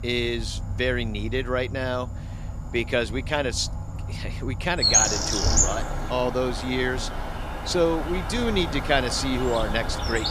is very needed right now because we kind of we kind of got into a rut all those years so we do need to kind of see who our next great